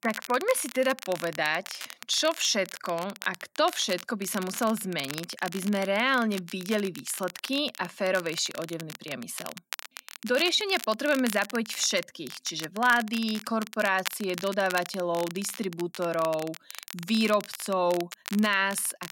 Tak poďme si teda povedať, čo všetko a kto všetko by sa musel zmeniť, aby sme reálne videli výsledky a férovejší odevný priemysel. Do riešenia potrebujeme zapojiť všetkých, čiže vlády, korporácie, dodávateľov, distribútorov, výrobcov, nás